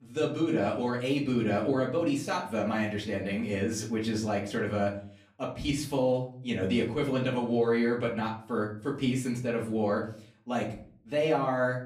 the buddha or a buddha or a bodhisattva my understanding is which is like sort of a a peaceful you know the equivalent of a warrior but not for for peace instead of war like they are